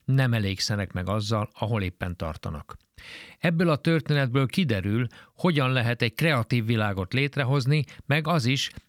nem elégszenek meg azzal, ahol éppen tartanak. Ebből a történetből kiderül, hogyan lehet egy kreatív világot létrehozni, meg az is,